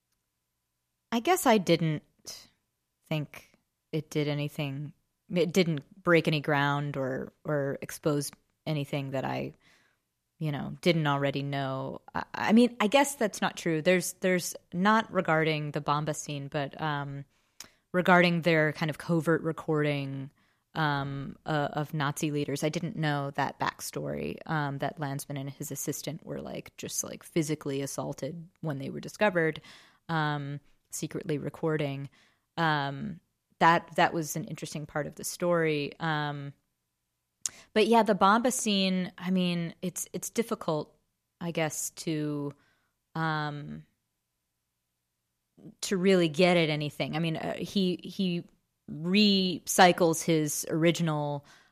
i guess i didn't think it did anything it didn't break any ground or or expose anything that i you know, didn't already know. I mean, I guess that's not true. There's, there's not regarding the Bomba scene, but, um, regarding their kind of covert recording, um, uh, of Nazi leaders. I didn't know that backstory, um, that Landsman and his assistant were like just like physically assaulted when they were discovered, um, secretly recording. Um, that, that was an interesting part of the story. Um, but yeah, the Bomba scene. I mean, it's it's difficult, I guess, to um, to really get at anything. I mean, uh, he he recycles his original